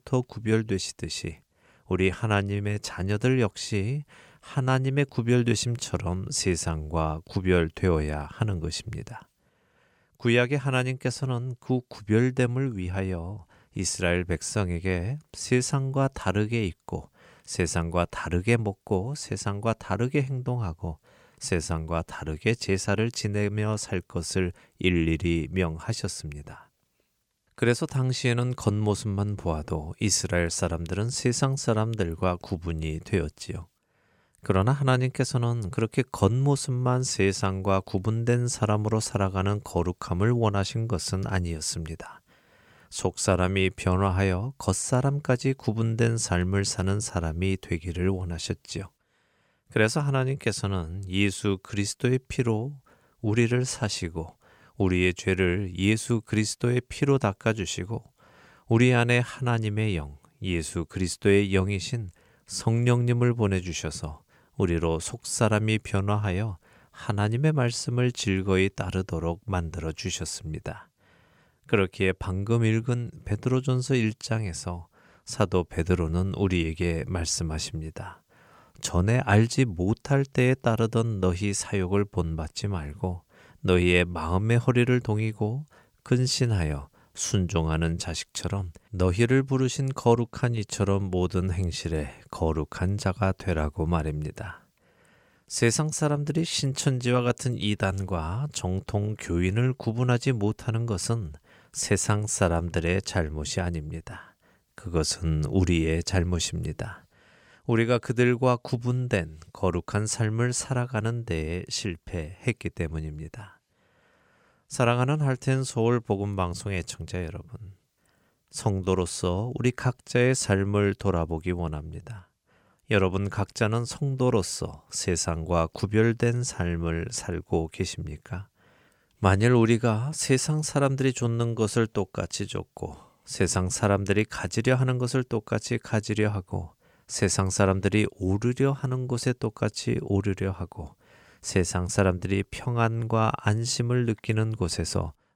구별되시듯이 우리 하나님의 자녀들 역시 하나님의 구별되심처럼 세상과 구별되어야 하는 것입니다. 구약의 하나님께서는 그 구별됨을 위하여 이스라엘 백성에게 세상과 다르게 있고, 세상과 다르게 먹고, 세상과 다르게 행동하고, 세상과 다르게 제사를 지내며 살 것을 일일이 명하셨습니다. 그래서 당시에는 겉모습만 보아도 이스라엘 사람들은 세상 사람들과 구분이 되었지요. 그러나 하나님께서는 그렇게 겉모습만 세상과 구분된 사람으로 살아가는 거룩함을 원하신 것은 아니었습니다. 속 사람이 변화하여 겉사람까지 구분된 삶을 사는 사람이 되기를 원하셨지요. 그래서 하나님께서는 예수 그리스도의 피로 우리를 사시고 우리의 죄를 예수 그리스도의 피로 닦아주시고 우리 안에 하나님의 영, 예수 그리스도의 영이신 성령님을 보내주셔서 우리로 속 사람이 변화하여 하나님의 말씀을 즐거이 따르도록 만들어 주셨습니다. 그렇기에 방금 읽은 베드로전서 1장에서 사도 베드로는 우리에게 말씀하십니다. 전에 알지 못할 때에 따르던 너희 사욕을 본받지 말고 너희의 마음의 허리를 동이고 근신하여. 순종하는 자식처럼 너희를 부르신 거룩한 이처럼 모든 행실에 거룩한 자가 되라고 말입니다. 세상 사람들이 신천지와 같은 이단과 정통 교인을 구분하지 못하는 것은 세상 사람들의 잘못이 아닙니다. 그것은 우리의 잘못입니다. 우리가 그들과 구분된 거룩한 삶을 살아가는 데에 실패했기 때문입니다. 사랑하는 할텐 서울 복음방송의 청자 여러분, 성도로서 우리 각자의 삶을 돌아보기 원합니다. 여러분, 각자는 성도로서 세상과 구별된 삶을 살고 계십니까? 만일 우리가 세상 사람들이 줬는 것을 똑같이 줬고, 세상 사람들이 가지려 하는 것을 똑같이 가지려 하고, 세상 사람들이 오르려 하는 것에 똑같이 오르려 하고, 세상 사람들이 평안과 안심을 느끼는 곳에서